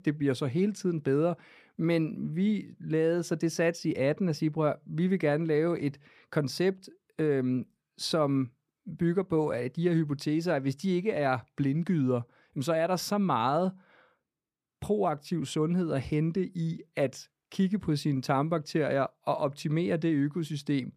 Det bliver så hele tiden bedre. Men vi lavede så det sats i 18 at sige, her, vi vil gerne lave et koncept, øh, som bygger på, at de her hypoteser, at hvis de ikke er blindgyder, så er der så meget proaktiv sundhed at hente i at kigge på sine tarmbakterier og optimere det økosystem.